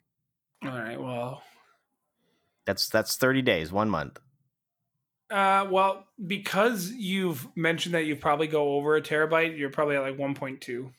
All right. Well, that's that's thirty days, one month. Uh, well, because you've mentioned that you probably go over a terabyte, you're probably at like one point two,